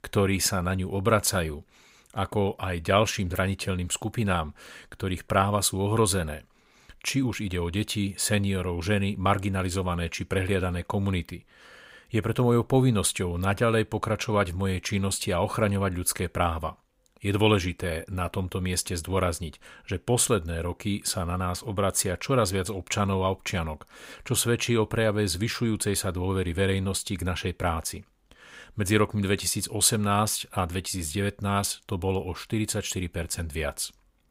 ktorí sa na ňu obracajú, ako aj ďalším zraniteľným skupinám, ktorých práva sú ohrozené. Či už ide o deti, seniorov, ženy, marginalizované či prehliadané komunity. Je preto mojou povinnosťou naďalej pokračovať v mojej činnosti a ochraňovať ľudské práva. Je dôležité na tomto mieste zdôrazniť, že posledné roky sa na nás obracia čoraz viac občanov a občianok, čo svedčí o prejave zvyšujúcej sa dôvery verejnosti k našej práci. Medzi rokmi 2018 a 2019 to bolo o 44% viac.